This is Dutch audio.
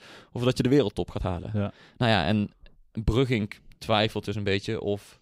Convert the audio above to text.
of dat je de wereldtop gaat halen. Ja. Nou ja, en Brugging twijfelt dus een beetje of...